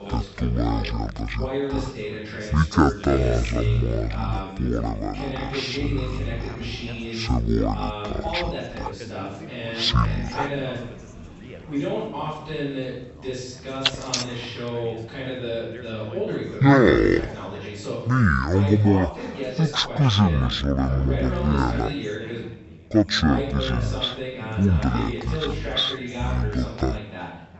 tulee sieltä sitten mikä tahansa maa siinä puoliväliedessä, niin se voitetaan sitten sillä. Joo. Niin, onko muuta? Yksi kysymys oli muuten vielä, katsoja kysymys, kuuntelija kysymys. Niin tota,